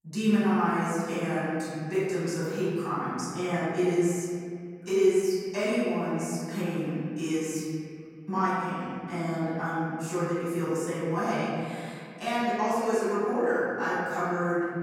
demonized and victims of hate crimes, and it is it is anyone's pain is my pain, and I'm sure that you feel the same way. And also as a reporter, I've covered